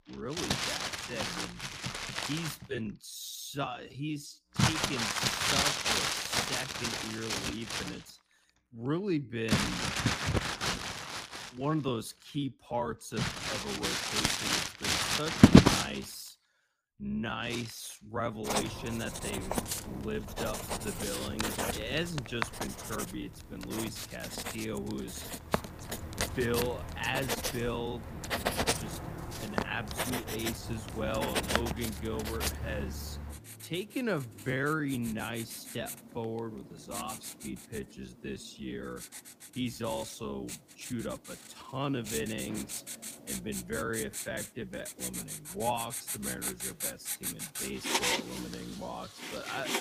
really that's it. I mean, he's been su- he's taken such a second year leap, and it's really been one of those key parts of of a rotation that's been such a nice nice revelation that they've lived up to the billing. It hasn't just been Kirby; it's been Luis Castillo, who's. Bill as Bill, just an absolute ace as well. And Logan Gilbert has taken a very nice step forward with his off-speed pitches this year. He's also chewed up a ton of innings and been very effective at limiting walks. The Mariners are best team in baseball at limiting walks. But I,